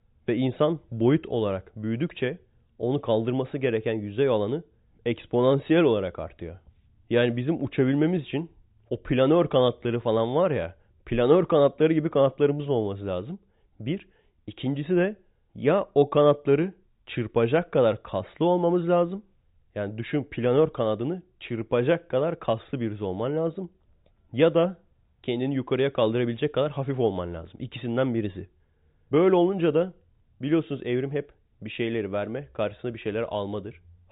Ve insan boyut olarak büyüdükçe onu kaldırması gereken yüzey alanı eksponansiyel olarak artıyor. Yani bizim uçabilmemiz için o planör kanatları falan var ya, planör kanatları gibi kanatlarımız olması lazım. Bir, ikincisi de ya o kanatları çırpacak kadar kaslı olmamız lazım. Yani düşün planör kanadını çırpacak kadar kaslı birisi olman lazım. Ya da kendini yukarıya kaldırabilecek kadar hafif olman lazım. İkisinden birisi. Böyle olunca da biliyorsunuz evrim hep bir şeyleri verme, karşısında bir şeyler almadır.